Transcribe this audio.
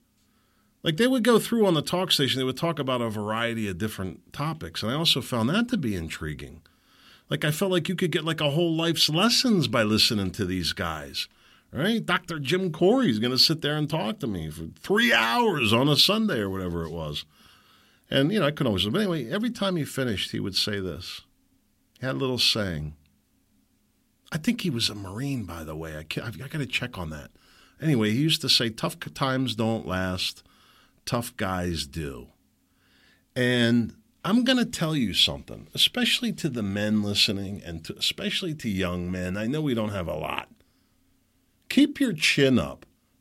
Like they would go through on the talk station. They would talk about a variety of different topics. And I also found that to be intriguing. Like I felt like you could get like a whole life's lessons by listening to these guys. Right? Doctor Jim Corey's going to sit there and talk to me for three hours on a Sunday or whatever it was, and you know I couldn't always. But anyway, every time he finished, he would say this. He had a little saying. I think he was a Marine, by the way. I can't, I've, I got to check on that. Anyway, he used to say, "Tough times don't last; tough guys do." And I'm going to tell you something, especially to the men listening, and to, especially to young men. I know we don't have a lot. Keep your chin up.